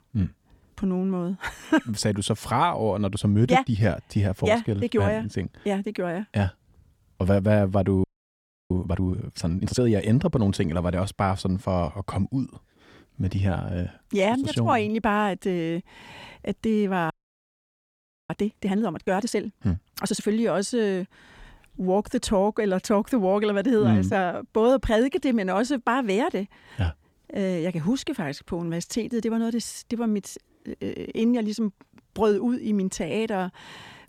mm. på nogen måde. Sagde du så fra over, når du så mødte ja. de her de her forskelle? Ja det gjorde jeg. Ting. Ja det gjorde jeg. Ja. Og hvad, hvad, var du, var du sådan interesseret i at ændre på nogle ting, eller var det også bare sådan for at komme ud med de her øh, Ja, situationer? jeg tror egentlig bare, at, øh, at det var det. Det handlede om at gøre det selv. Hmm. Og så selvfølgelig også walk the talk, eller talk the walk, eller hvad det hedder. Hmm. Altså, både at prædike det, men også bare være det. Ja. Øh, jeg kan huske faktisk på universitetet, det var noget af det, det var mit, øh, inden jeg ligesom brød ud i min teater,